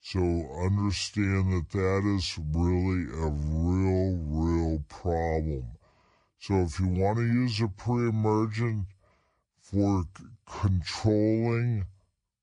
so understand that that is really a real, real problem. so if you want to use a pre-emergent for controlling